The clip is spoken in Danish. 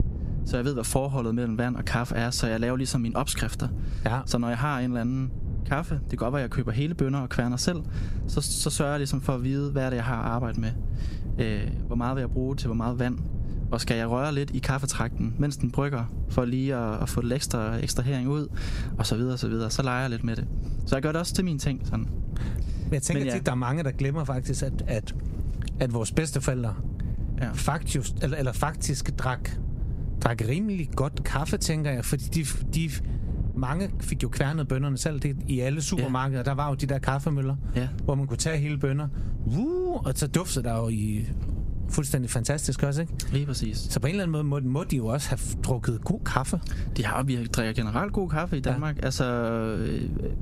Så jeg ved, hvad forholdet mellem vand og kaffe er. Så jeg laver ligesom mine opskrifter. Ja. Så når jeg har en eller anden kaffe, det går, godt at jeg køber hele bønner og kværner selv, så, så sørger jeg ligesom for at vide, hvad er det, jeg har at arbejde med. Øh, hvor meget vil jeg bruge til hvor meget vand? og skal jeg røre lidt i kaffetrakten, mens den brygger, for lige at, at få lidt ekstra, ekstrahering hering ud, og så videre, så videre, så leger jeg lidt med det. Så jeg gør det også til min ting. Sådan. Jeg tænker Men, ja. at der er mange, der glemmer faktisk, at, at, at vores bedsteforældre ja. faktisk, eller, eller, faktisk drak, drak rimelig godt kaffe, tænker jeg, fordi de, de, mange fik jo kværnet bønderne selv det, i alle supermarkeder. Ja. Der var jo de der kaffemøller, ja. hvor man kunne tage hele bønder, wuh, og så duftede der jo i Fuldstændig fantastisk også, ikke? Rigtig præcis. Så på en eller anden måde må de jo også have drukket god kaffe. De har vi drikker generelt god kaffe i Danmark. Ja. Altså